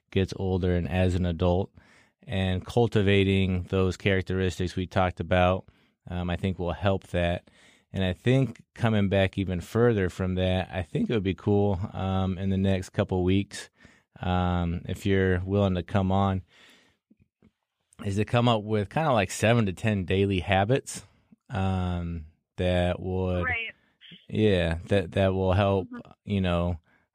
gets older and as an adult. And cultivating those characteristics we talked about, um, I think will help that and i think coming back even further from that i think it would be cool um, in the next couple of weeks um, if you're willing to come on is to come up with kind of like seven to ten daily habits um, that would right. yeah that, that will help you know uh,